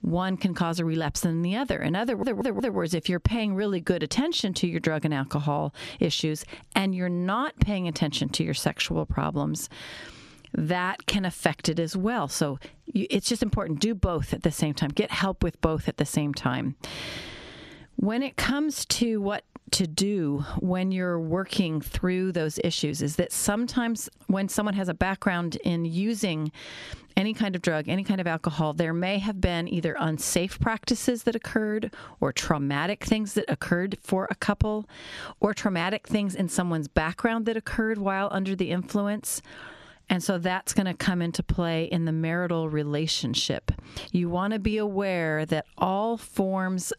one can cause a relapse than the other in other words if you're paying really good attention to your drug and alcohol issues and you're not paying attention to your sexual problems that can affect it as well so it's just important do both at the same time get help with both at the same time when it comes to what to do when you're working through those issues is that sometimes when someone has a background in using any kind of drug, any kind of alcohol, there may have been either unsafe practices that occurred or traumatic things that occurred for a couple or traumatic things in someone's background that occurred while under the influence. And so that's going to come into play in the marital relationship. You want to be aware that all forms